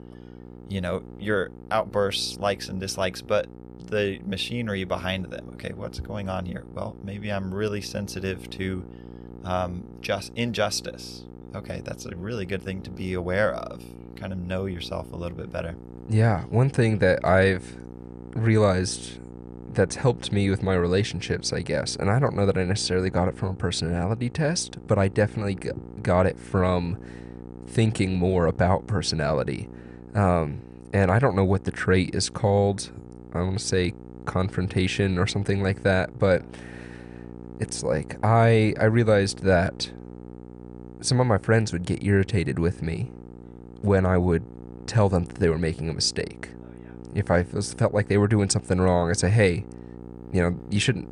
you know your outbursts, likes and dislikes, but the machinery behind them. Okay, what's going on here? Well, maybe I'm really sensitive to um, just injustice. Okay, that's a really good thing to be aware of. Kind of know yourself a little bit better. Yeah, one thing that I've realized that's helped me with my relationships, I guess. And I don't know that I necessarily got it from a personality test, but I definitely got it from thinking more about personality. Um, and I don't know what the trait is called. I want to say confrontation or something like that. But it's like I I realized that some of my friends would get irritated with me mm-hmm. when I would tell them that they were making a mistake. Oh, yeah. If I felt like they were doing something wrong, I would say, hey, you know, you shouldn't